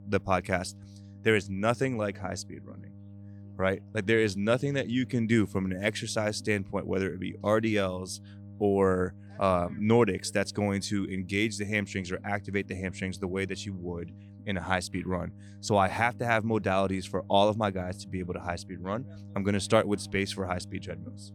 the podcast. There is nothing like high speed running. Right? Like there is nothing that you can do from an exercise standpoint, whether it be RDLs or uh, Nordics, that's going to engage the hamstrings or activate the hamstrings the way that you would in a high speed run. So I have to have modalities for all of my guys to be able to high speed run. I'm going to start with space for high speed treadmills,